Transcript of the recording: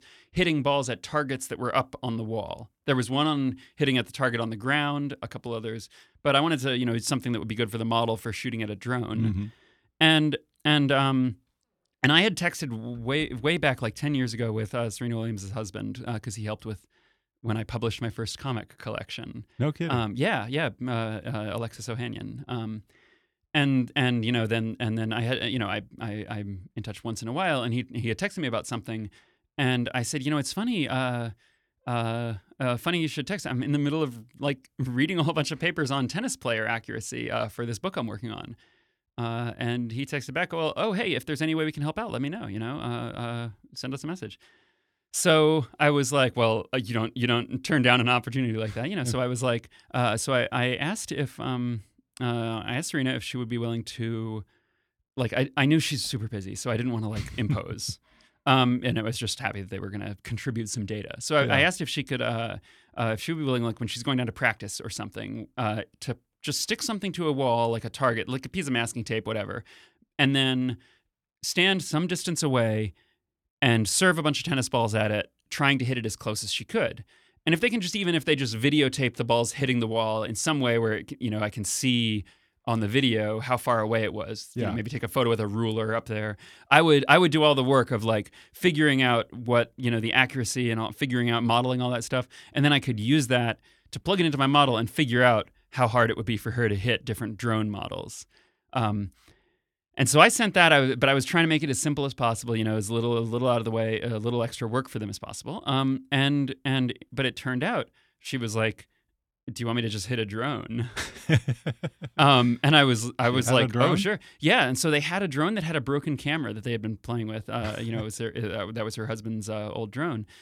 hitting balls at targets that were up on the wall. There was one on hitting at the target on the ground. A couple others, but I wanted to you know something that would be good for the model for shooting at a drone. Mm-hmm. And and um. And I had texted way way back like ten years ago with uh, Serena Williams' husband because uh, he helped with when I published my first comic collection. No kidding. Um, yeah, yeah. Uh, uh, Alexis Ohanian. Um, and and you know then and then I had you know I am in touch once in a while and he he had texted me about something and I said you know it's funny uh, uh, uh, funny you should text I'm in the middle of like reading a whole bunch of papers on tennis player accuracy uh, for this book I'm working on. Uh, and he texted back, well, oh hey, if there's any way we can help out, let me know. You know, uh, uh, send us a message. So I was like, well, uh, you don't, you don't turn down an opportunity like that, you know. Yeah. So I was like, uh, so I, I asked if um, uh, I asked Serena if she would be willing to, like, I, I knew she's super busy, so I didn't want to like impose, um, and I was just happy that they were going to contribute some data. So I, yeah. I asked if she could, uh, uh, if she would be willing, like, when she's going down to practice or something, uh, to just stick something to a wall, like a target, like a piece of masking tape, whatever, and then stand some distance away and serve a bunch of tennis balls at it, trying to hit it as close as she could. And if they can just, even if they just videotape the balls hitting the wall in some way where, it, you know, I can see on the video how far away it was, yeah. you know, maybe take a photo with a ruler up there. I would, I would do all the work of like figuring out what, you know, the accuracy and all, figuring out, modeling all that stuff. And then I could use that to plug it into my model and figure out, how hard it would be for her to hit different drone models, um, and so I sent that. I was, but I was trying to make it as simple as possible, you know, as little, a little out of the way, a little extra work for them as possible. Um, and and but it turned out she was like, "Do you want me to just hit a drone?" um, and I was I was like, "Oh sure, yeah." And so they had a drone that had a broken camera that they had been playing with. Uh, you know, it was their, uh, that was her husband's uh, old drone